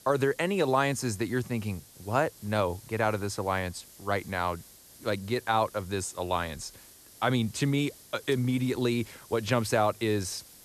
Are there any alliances that you're thinking? what no get out of this alliance right now like get out of this alliance. I mean to me immediately what jumps out is